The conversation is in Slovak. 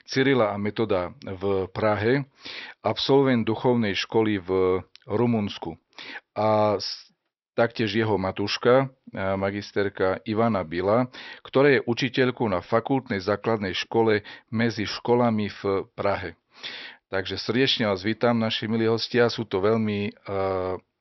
Cyrila a Metoda v Prahe, absolvent duchovnej školy v Rumunsku. A taktiež jeho matuška, magisterka Ivana Bila, ktorá je učiteľkou na fakultnej základnej škole medzi školami v Prahe. Takže srdečne vás vítam, naši milí hostia. Sú to veľmi e,